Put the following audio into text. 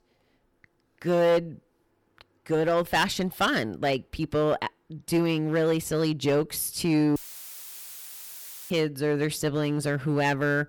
good good old fashioned fun like people doing really silly jokes to kids or their siblings or whoever